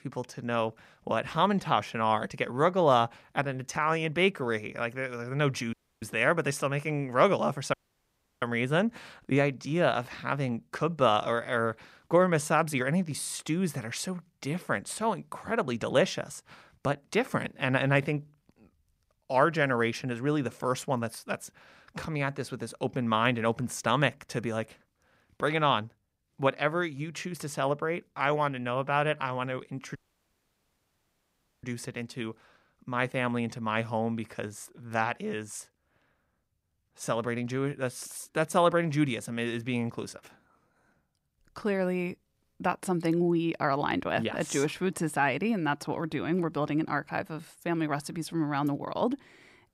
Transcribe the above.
to know what Hamintoshan are, to get Rugala at an Italian bakery. Like there's there no Jews there, but they're still making Rugola for some reason. The idea of having kubba or, or sabzi or any of these stews that are so different, so incredibly delicious, but different. And and I think our generation is really the first one that's that's coming at this with this open mind and open stomach to be like, bring it on. Whatever you choose to celebrate, I wanna know about it. I wanna introduce it into my family, into my home, because that is celebrating Jewish Ju- that's that's celebrating Judaism, is being inclusive. Clearly that's something we are aligned with yes. at Jewish Food Society, and that's what we're doing. We're building an archive of family recipes from around the world.